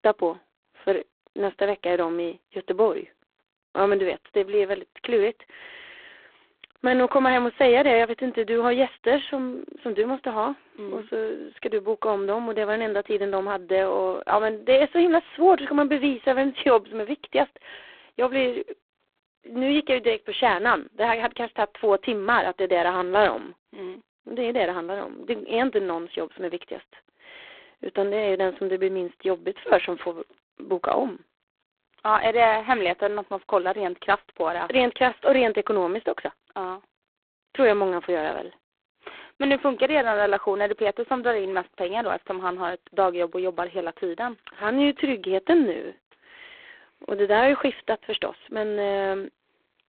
på för nästa vecka är de i Göteborg. Ja men du vet, det blir väldigt klurigt. Men att komma hem och säga det, jag vet inte, du har gäster som, som du måste ha. Mm. Och så ska du boka om dem och det var den enda tiden de hade. Och, ja men det är så himla svårt, att man bevisa vems jobb som är viktigast? Jag blir, nu gick jag ju direkt på kärnan. Det här hade kanske tagit två timmar att det är det det handlar om. Mm. Det är det det handlar om. Det är inte någons jobb som är viktigast. Utan det är ju den som det blir minst jobbigt för som får boka om. Ja, är det hemligheten att man får kolla rent krasst på det? Rent krasst och rent ekonomiskt också. Ja. Tror jag många får göra väl. Men nu funkar den relationen. Är det Peter som drar in mest pengar då eftersom han har ett dagjobb och jobbar hela tiden? Han är ju tryggheten nu. Och det där har ju skiftat förstås men